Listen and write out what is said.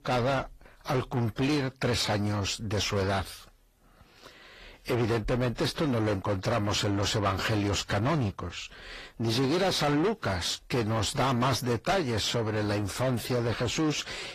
al cumplir tres años de su edad. Evidentemente esto no lo encontramos en los Evangelios canónicos, ni siquiera San Lucas, que nos da más detalles sobre la infancia de Jesús